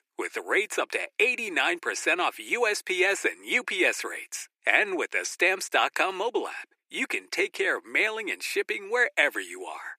With rates up to 89% off USPS and UPS rates. And with the Stamps.com mobile app, you can take care of mailing and shipping wherever you are.